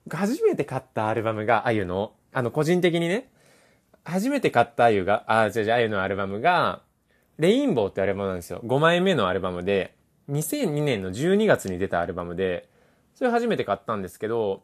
初めて買ったアルバムが、あゆの、あの、個人的にね、初めて買ったあゆが、あ違う違う、じゃじゃあゆのアルバムが、レインボーってアルバムなんですよ。5枚目のアルバムで、2002年の12月に出たアルバムで、それ初めて買ったんですけど